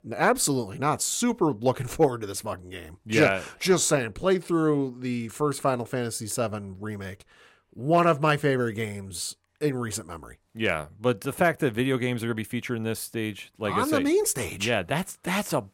Absolutely not. Super looking forward to this fucking game. Yeah. Just, just saying play through the first final fantasy VII remake. One of my favorite games in recent memory. Yeah, but the fact that video games are going to be featured in this stage like it's on I say, the main stage. Yeah, that's that's a